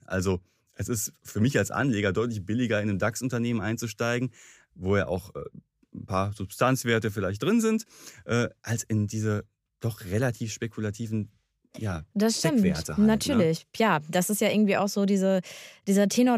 Also es ist für mich als Anleger deutlich billiger in ein DAX-Unternehmen einzusteigen, wo er auch... Äh, ein paar Substanzwerte vielleicht drin sind äh, als in diese doch relativ spekulativen ja das stimmt halt, natürlich ne? ja das ist ja irgendwie auch so diese, dieser Tenor